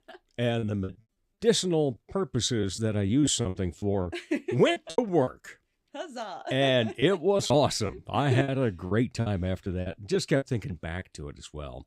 and the medicinal purposes that i use something for went to work Huzzah. and it was awesome. I had a great time after that. Just kept thinking back to it as well.